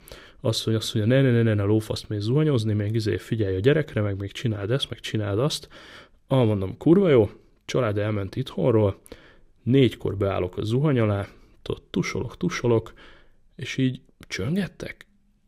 Azt mondja, hogy ne, ne, ne, ne, ne lófaszt még zuhanyozni, még izé figyelj a gyerekre, meg még csináld ezt, meg csináld azt. A ah, mondom, kurva jó, család elment itthonról, négykor beállok a zuhany alá, tudod, tusolok, tusolok, és így csöngettek?